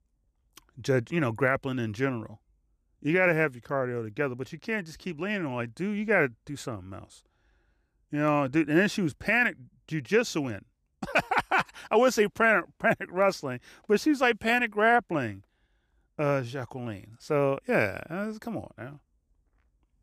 you know, grappling in general. You gotta have your cardio together, but you can't just keep leaning on like dude, you gotta do something else. You know, dude. And then she was panicked in. I wouldn't say panic, panic wrestling, but she's like panic grappling. Uh Jacqueline. So yeah. Was, Come on now.